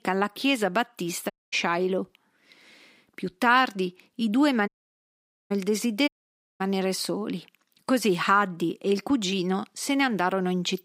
alla chiesa battista Shiloh. Più tardi i due manifestarono il desiderio rimanere soli. Così Huddy e il cugino se ne andarono in